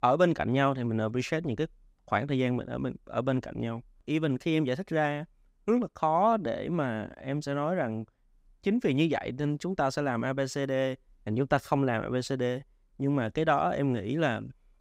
ở bên cạnh nhau thì mình appreciate những cái khoảng thời gian mình ở bên, ở bên cạnh nhau. Even khi em giải thích ra rất là khó để mà em sẽ nói rằng chính vì như vậy nên chúng ta sẽ làm ABCD và chúng ta không làm ABCD nhưng mà cái đó em nghĩ là